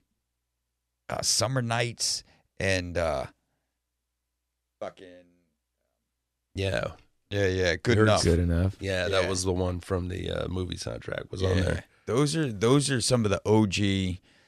uh summer nights and uh fucking... yeah yeah yeah good they're enough good enough yeah that yeah. was the one from the uh movie soundtrack was yeah. on there those are those are some of the og